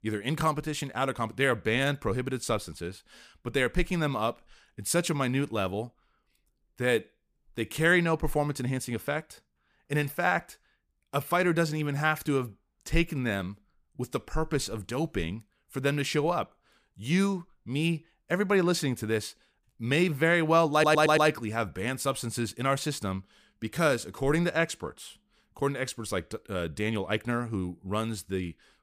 Either in competition, out of competition, they are banned prohibited substances, but they are picking them up at such a minute level that they carry no performance enhancing effect. And in fact, a fighter doesn't even have to have taken them with the purpose of doping for them to show up. You, me, everybody listening to this may very well likely have banned substances in our system because, according to experts, according to experts like uh, Daniel Eichner, who runs the